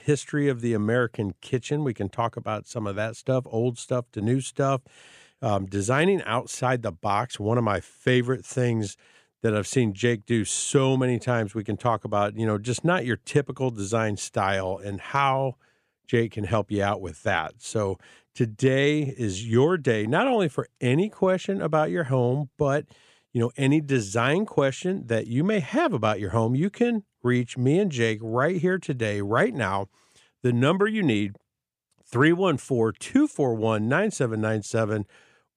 history of the American kitchen. We can talk about some of that stuff, old stuff to new stuff. Um, designing outside the box, one of my favorite things that I've seen Jake do so many times. We can talk about, you know, just not your typical design style and how Jake can help you out with that. So today is your day, not only for any question about your home, but you know any design question that you may have about your home you can reach me and jake right here today right now the number you need